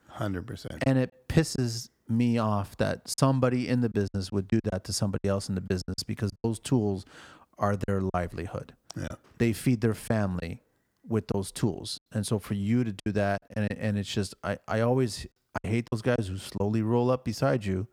100%. And it pisses me off that somebody in the business would do that to somebody else in the business because those tools are their livelihood. Yeah. They feed their family with those tools. And so for you to do that, and, it, and it's just, I, I always, I hate those guys who slowly roll up beside you.